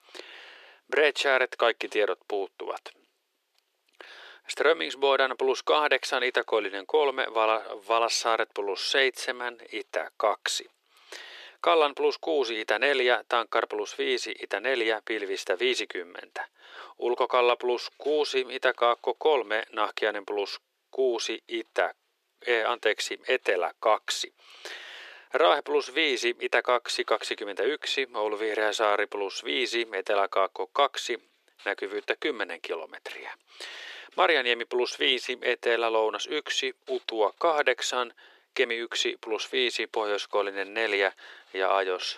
Bretschaaret, kaikki tiedot puuttuvat. Strömingsbordan plus 8, Itäkoillinen 3, val- Valassaaret plus 7, Itä 2. Kallan plus 6, Itä 4, Tankkar plus 5, Itä 4, Pilvistä 50. Ulkokalla plus 6, Itä Kaakko 3, Nahkiainen plus 6, Itä, eh, anteeksi, Etelä 2. Rahe plus 5, Itä 2, 21, Oulu Vihreä saari plus 5, Etelä Kaakko 2, näkyvyyttä 10 kilometriä. Marianiemi plus 5, Etelä Lounas 1, Utua 8, Kemi 1 plus 5, pohjois 4 ja Ajos